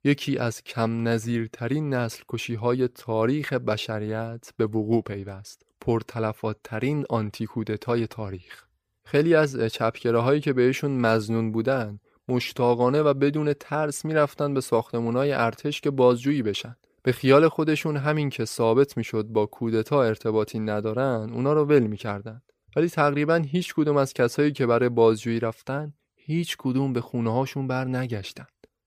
یکی از کم نظیرترین نسل کشی تاریخ بشریت به وقوع پیوست تلفات ترین آنتی های تاریخ خیلی از چپکره هایی که بهشون مزنون بودن مشتاقانه و بدون ترس میرفتن به ساختمون ارتش که بازجویی بشن به خیال خودشون همین که ثابت میشد با کودتا ارتباطی ندارن اونا رو ول می‌کردند. ولی تقریبا هیچ کدوم از کسایی که برای بازجویی رفتن هیچ کدوم به خونه هاشون بر نگشتند.